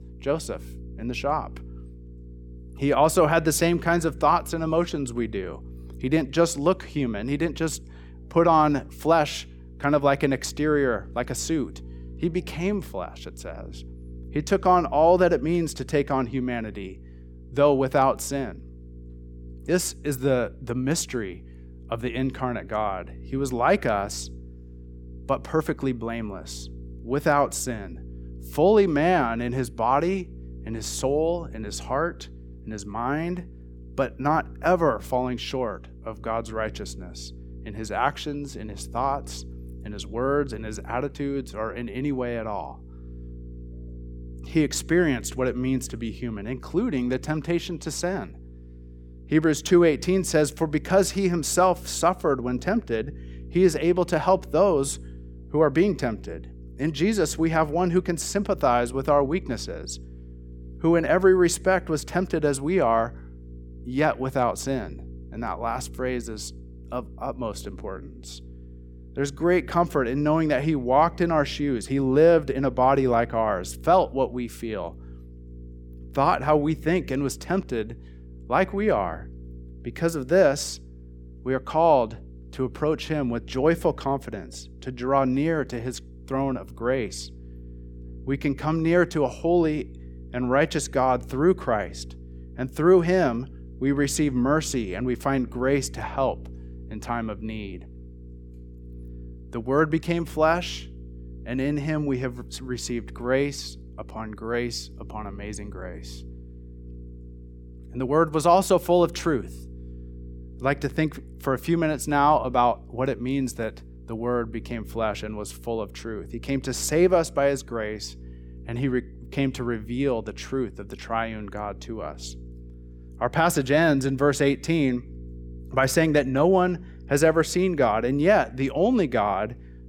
Joseph in the shop. He also had the same kinds of thoughts and emotions we do. He didn't just look human. He didn't just put on flesh, kind of like an exterior, like a suit. He became flesh, it says. He took on all that it means to take on humanity, though without sin. This is the, the mystery of the incarnate God. He was like us, but perfectly blameless, without sin, fully man in his body, in his soul, in his heart. In his mind, but not ever falling short of God's righteousness, in his actions, in his thoughts, in his words, in his attitudes, or in any way at all. He experienced what it means to be human, including the temptation to sin. Hebrews 2:18 says, "For because He himself suffered when tempted, he is able to help those who are being tempted. In Jesus, we have one who can sympathize with our weaknesses. Who, in every respect, was tempted as we are, yet without sin. And that last phrase is of utmost importance. There's great comfort in knowing that he walked in our shoes. He lived in a body like ours, felt what we feel, thought how we think, and was tempted like we are. Because of this, we are called to approach him with joyful confidence, to draw near to his throne of grace. We can come near to a holy, And righteous God through Christ. And through him, we receive mercy and we find grace to help in time of need. The Word became flesh, and in him, we have received grace upon grace upon amazing grace. And the Word was also full of truth. I'd like to think for a few minutes now about what it means that the Word became flesh and was full of truth. He came to save us by His grace. And he came to reveal the truth of the triune God to us. Our passage ends in verse 18 by saying that no one has ever seen God, and yet the only God,